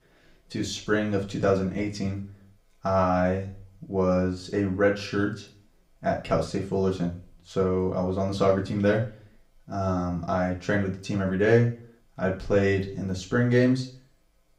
to spring of 2018, I was a redshirt at Cal State Fullerton. So I was on the soccer team there. Um, I trained with the team every day. I played in the spring games